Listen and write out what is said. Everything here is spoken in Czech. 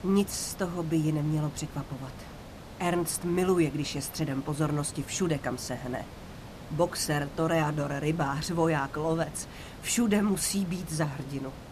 Nic z toho by ji nemělo překvapovat. Ernst miluje, když je středem pozornosti všude, kam se hne. Boxer, toreador, rybář, voják, lovec, všude musí být za hrdinu.